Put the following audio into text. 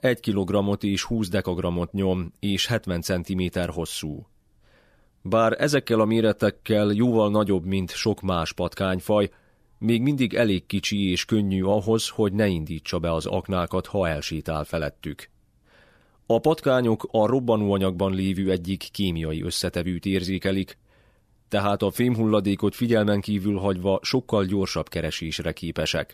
1 kg és 20 dekagramot nyom, és 70 cm hosszú. Bár ezekkel a méretekkel jóval nagyobb, mint sok más patkányfaj, még mindig elég kicsi és könnyű ahhoz, hogy ne indítsa be az aknákat, ha elsétál felettük. A patkányok a robbanóanyagban lévő egyik kémiai összetevőt érzékelik, tehát a fémhulladékot figyelmen kívül hagyva sokkal gyorsabb keresésre képesek.